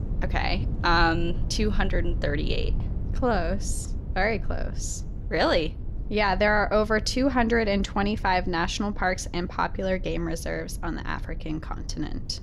Okay. Um 238. Close. Very close. Really? Yeah, there are over 225 national parks and popular game reserves on the African continent.